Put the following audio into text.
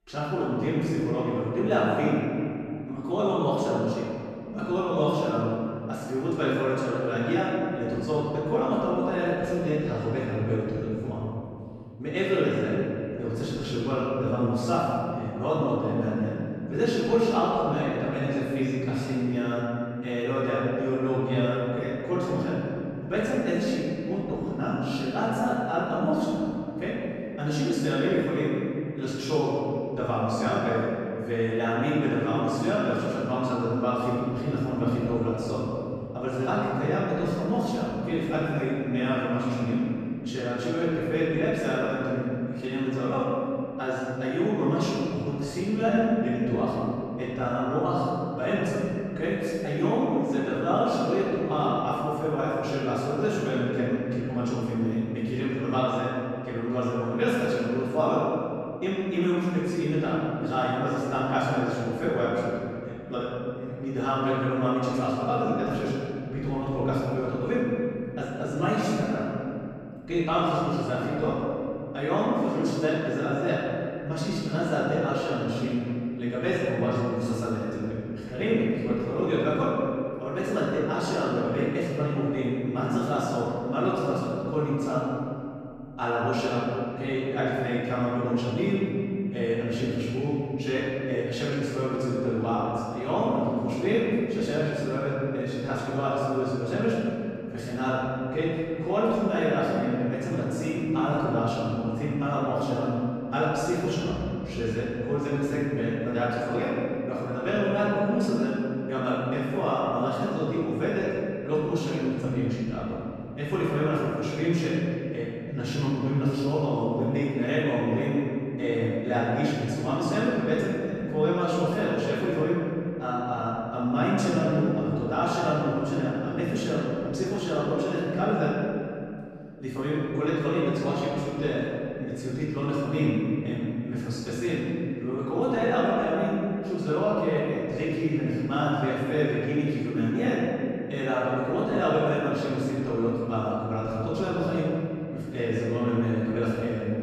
כשאנחנו לומדים פסיכולוגיה ול מה קורה במוח של אנשים, מה קורה במוח שלנו, הסבירות והיכולת שלנו להגיע לתוצאות, בכל המטרות האלה פשוט נהיית הרבה הרבה יותר גבוהה. מעבר לזה, אני רוצה שתחשבו על דבר נוסף, מאוד מאוד מעניין, וזה שכל שאר תחומי הידע, בין אם זה פיזיקה, כימיה, לא יודע, ביולוגיה, כל תחום אחר, הוא בעצם איזושהי כמו תוכנה שרצה על המוח שלנו, אוקיי? אנשים מסוימים יכולים לחשוב דבר מסוים, ו... ולהאמין בדבר מסוים, ולחשוב שהדבר מסוים זה הדבר הכי, הכי נכון והכי טוב לעשות, אבל זה רק קיים בתוך המוח שלנו, אוקיי? Okay? לפ... עד לפני מאה ומשהו שנים, כשלאנשים היו התקפי אפילפסיה, לא יודע אם אתם מכירים את זה או לא, אז היו ממש רותחים להם בניתוח את המוח באמצע, אוקיי? Okay? היום זה דבר שלא יתואר, אף רופא לא היה חושב לעשות את זה, שוב, הם כן, כאילו כמובן שרופאים מכירים את הדבר הזה, כי הם למדו על זה באוניברסיטה כשהם למדו רפואה, אבל... אם, אם היו פשוט מציעים את הרעיון הזה סתם ככה לאיזשהו רופא, הוא היה פשוט, לא יודע, נדהם ולא מאמין שאפשר לעשות דבר כזה, בטח שיש פתרונות כל כך הרבה יותר טובים. אז, אז מה השתנה? אוקיי, okay, פעם חשבו שזה הכי טוב, היום חושבים שזה מזעזע. מה שהשתנה זה הדעה של אנשים לגבי זה, כמובן שזה מבוסס על uh, מחקרים והתפתחויות טכנולוגיות והכול, אבל בעצם הדעה שלנו לגבי איך דברים עובדים, מה צריך לעשות, מה לא צריך לעשות, הכל נמצא. על הראש שלנו, אוקיי? Okay? עד לפני כמה מאות שנים, אנשים חשבו שהשמש מסתובבת סביב כדור הארץ. היום אנחנו חושבים שהשמש מסתובבת, שכדור הארץ מסתובבת סביב השמש, וכן הלאה, אוקיי? Okay? כל תחומי הידע האחרים, הם בעצם רצים על התודעה שלנו, הם רצים על המוח שלנו, על הפסיכו שלנו, שכל זה מתעסק במדעי הפסיכולוגיה, ואנחנו נדבר לא מעט בקורס הזה גם על איפה המערכת הזאת עובדת, לא כמו שהיינו מצפים שהיא תעבוד. איפה לפעמים אנחנו חושבים ש... אנשים אמורים לחשוב, או אמורים להתנהג, או אמורים אמ, להרגיש בצורה מסוימת, ובעצם קורה משהו אחר, או שאיפה לפעמים המיינד שלנו, התודעה שלנו, לא משנה, הנפש שלנו, הפסיכו שלנו, לא משנה איך נקרא לזה, לפעמים קולט דברים בצורה שהיא פשוט אמ, מציאותית לא נכונים, הם מפספסים. ובמקומות האלה, הרבה פעמים, שוב, זה לא רק אמ, טריקי ונחמד ויפה וגימיקי ומעניין, אלא במקומות האלה, הרבה פעמים אנשים עושים טעויות בקבלת החלטות שלהם בחיים. זה גורם להם לקבל,